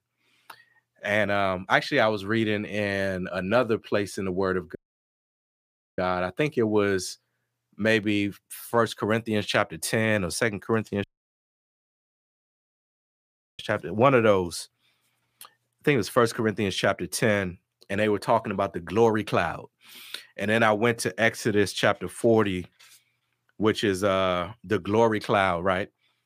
and um actually i was reading in another place in the word of god i think it was maybe 1st corinthians chapter 10 or 2nd corinthians chapter one of those i think it was 1st corinthians chapter 10 and they were talking about the glory cloud and then i went to exodus chapter 40 which is uh the glory cloud right